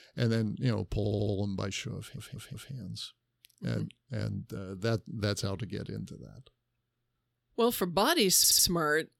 and then you know pull them by show of hands mm-hmm. and and uh, that that's how to get into that well, for Body Smart,